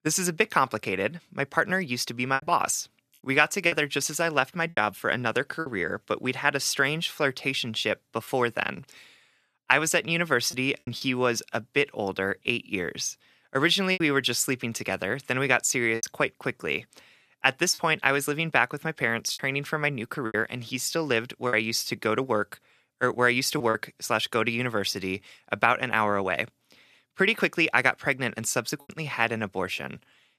This is a bit complicated. My partner used to be my boss. We got together just as I left my job for another career, but we'd had a strange flirtationship before then. I was at university and he was a bit older, eight years. Originally, we were just sleeping together. Then we got serious quite quickly. At this point, I was living back with my parents, training for my new career, and he still lived where I used to go to work or where I used to work slash go to university, about an hour away. Pretty quickly, I got pregnant and subsequently had an abortion.